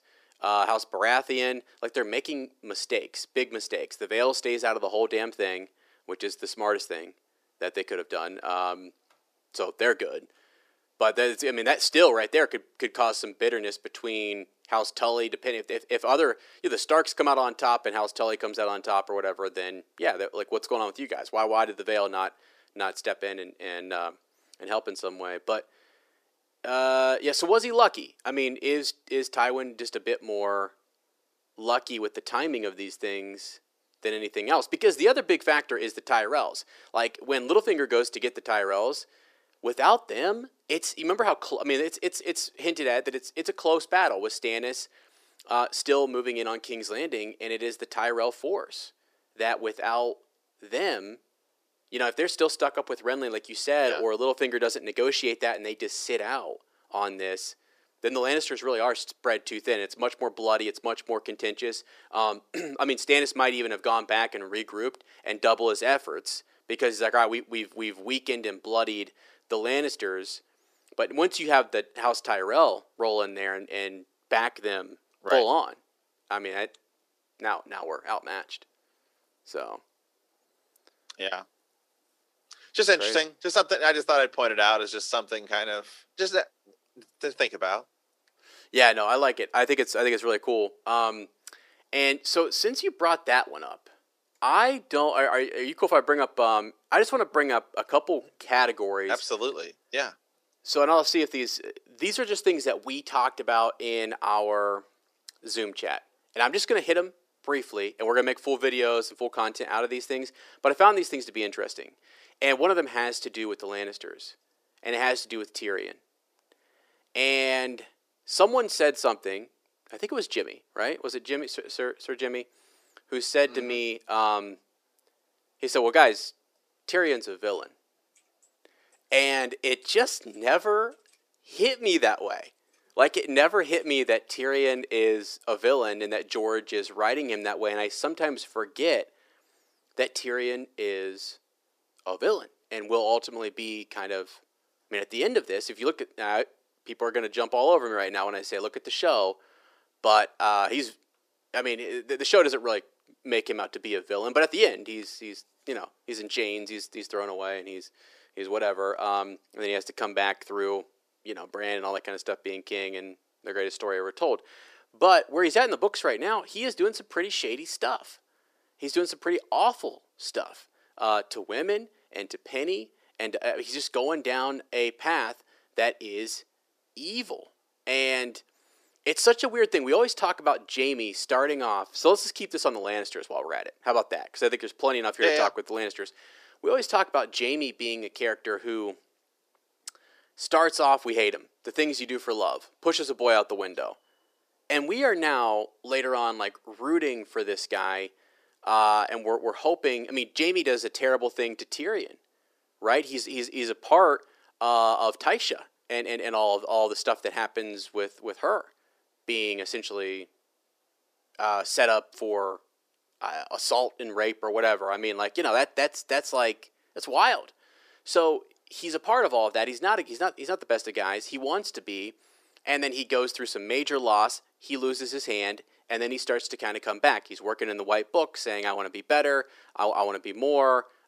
uh, House Baratheon, like they're making mistakes, big mistakes. The Vale stays out of the whole damn thing, which is the smartest thing that they could have done. Um, so they're good. But that's, I mean, that still right there could, could cause some bitterness between House Tully. Depending if if other you know, the Starks come out on top and House Tully comes out on top or whatever, then yeah, like what's going on with you guys? Why why did the Veil vale not not step in and and, uh, and help in some way? But uh, yeah, so was he lucky? I mean, is is Tywin just a bit more lucky with the timing of these things than anything else? Because the other big factor is the Tyrells. Like when Littlefinger goes to get the Tyrells without them it's you remember how clo- i mean it's it's it's hinted at that it's it's a close battle with stannis uh, still moving in on king's landing and it is the tyrell force that without them you know if they're still stuck up with renly like you said yeah. or Littlefinger doesn't negotiate that and they just sit out on this then the Lannisters really are spread too thin it's much more bloody it's much more contentious um, i mean stannis might even have gone back and regrouped and double his efforts because he's like all right have we, we've, we've weakened and bloodied the Lannisters, but once you have the house Tyrell roll in there and, and back them right. full on. I mean I, now now we're outmatched. So Yeah. Just it's interesting. Crazy. Just something I just thought I'd point it out as just something kind of just that to think about. Yeah, no, I like it. I think it's I think it's really cool. Um, and so since you brought that one up. I don't. Are, are you cool if I bring up? Um, I just want to bring up a couple categories. Absolutely. Yeah. So and I'll see if these these are just things that we talked about in our Zoom chat. And I'm just going to hit them briefly, and we're going to make full videos and full content out of these things. But I found these things to be interesting, and one of them has to do with the Lannisters, and it has to do with Tyrion. And someone said something. I think it was Jimmy. Right? Was it Jimmy? Sir, Sir Jimmy. Who said mm-hmm. to me, um, he said, Well, guys, Tyrion's a villain. And it just never hit me that way. Like, it never hit me that Tyrion is a villain and that George is writing him that way. And I sometimes forget that Tyrion is a villain and will ultimately be kind of, I mean, at the end of this, if you look at, uh, people are going to jump all over me right now when I say, Look at the show. But uh, he's, I mean, th- the show doesn't really. Make him out to be a villain, but at the end, he's he's you know he's in chains, he's he's thrown away, and he's he's whatever. um And then he has to come back through, you know, brand and all that kind of stuff being king and the greatest story ever told. But where he's at in the books right now, he is doing some pretty shady stuff. He's doing some pretty awful stuff uh to women and to Penny, and uh, he's just going down a path that is evil and it's such a weird thing. We always talk about Jamie starting off. So let's just keep this on the Lannisters while we're at it. How about that? Cause I think there's plenty enough here yeah, to talk yeah. with the Lannisters. We always talk about Jamie being a character who starts off. We hate him. The things you do for love pushes a boy out the window. And we are now later on like rooting for this guy. Uh, and we're, we're hoping, I mean, Jamie does a terrible thing to Tyrion, right? He's, he's, he's a part uh, of Tysha and, and, and all of, all the stuff that happens with, with her. Being essentially uh, set up for uh, assault and rape or whatever—I mean, like you know—that that's that's like that's wild. So he's a part of all of that. He's not—he's not—he's not the best of guys. He wants to be, and then he goes through some major loss. He loses his hand, and then he starts to kind of come back. He's working in the White Book, saying, "I want to be better. I, I want to be more."